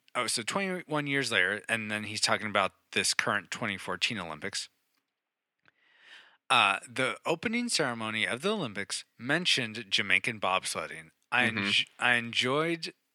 oh, so 21 years later, and then he's talking about this current 2014 Olympics. Uh, the opening ceremony of the Olympics mentioned Jamaican bobsledding. Mm-hmm. I, en- I enjoyed